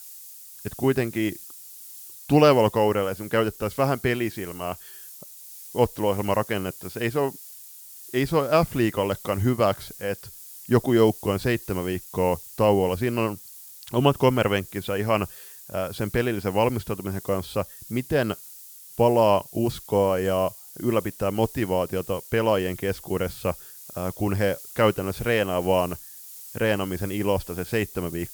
et kuitenkin tulevalla kaudella esimerkiksi käytettäisiin vähän pelisilmää otteluohjelman se Ei se, se F-liikallekaan hyväksi, että joku joukko on seitsemän viikkoa tauolla. Siinä on omat kommervenkkinsä ihan sen pelillisen valmistautumisen kanssa, miten palaa uskoa ja ylläpitää motivaatiota pelaajien keskuudessa, kun he käytännössä reenaa vaan reenomisen ilosta se seitsemän